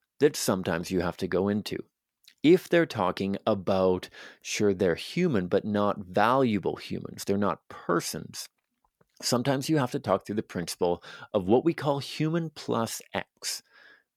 that sometimes you have to go into. If they're talking about, sure, they're human, but not valuable humans, they're not persons, sometimes you have to talk through the principle of what we call human plus X.